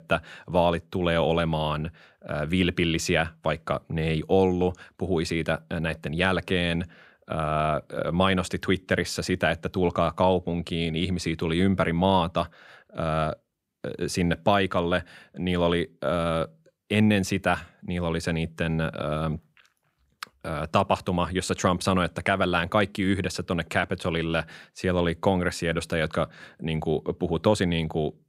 vaalit tulee olemaan äh, vilpillisiä, vaikka ne ei ollut. Puhui siitä näiden jälkeen, äh, mainosti Twitterissä sitä, että tulkaa kaupunkiin, ihmisiä tuli ympäri maata äh, – sinne paikalle. Niillä oli äh, ennen sitä, niillä oli se niiden äh, äh, tapahtuma, jossa Trump sanoi, että kävellään kaikki yhdessä tuonne Capitolille. Siellä oli kongressiedustajia, jotka niinku, puhui tosi niinku,